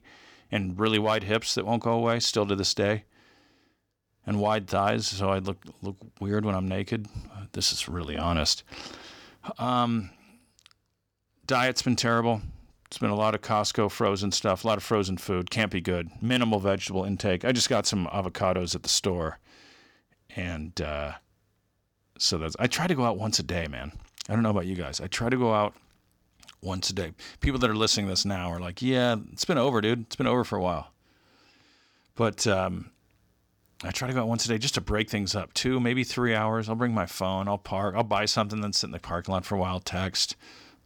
and really wide hips that won't go away still to this day. And wide thighs, so I look look weird when I'm naked. This is really honest. Um, diet's been terrible. It's been a lot of Costco frozen stuff, a lot of frozen food, can't be good. Minimal vegetable intake. I just got some avocados at the store and uh so that's I try to go out once a day, man. I don't know about you guys. I try to go out once a day. People that are listening to this now are like, "Yeah, it's been over, dude. It's been over for a while." But um, I try to go out once a day just to break things up. Two, maybe three hours. I'll bring my phone. I'll park. I'll buy something. Then sit in the parking lot for a while, text,